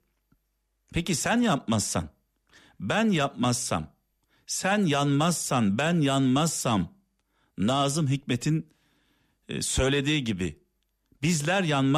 Peki sen yapmazsan? Ben yapmazsam, sen yanmazsan, ben yanmazsam Nazım Hikmet'in söylediği gibi bizler